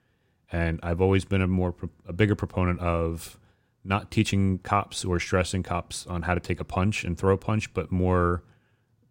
And I've always been a, more pro, a bigger proponent of not teaching cops or stressing cops on how to take a punch and throw a punch, but more